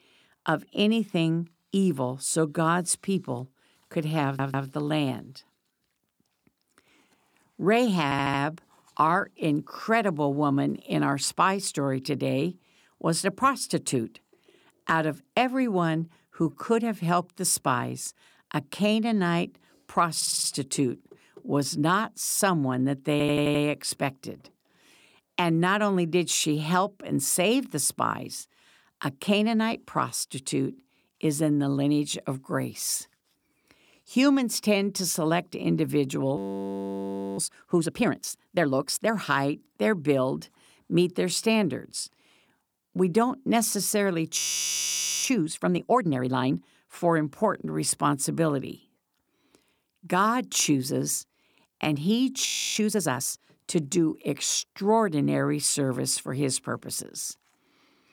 of anything evil so God's people could have the land. Rahab, our incredible woman in our spy story today, was a prostitute. Out of everyone who could have helped the spies, a Canaanite prostitute was not someone that they expected. And not only did she help and save the spies, a Canaanite prostitute is in the lineage of grace. Humans tend to select individuals whose appearance, their looks, their height, their build meet their standards. We don't necessarily choose from the ordinary line for important responsibility. God chooses, and He chooses us to do extraordinary service for His purposes.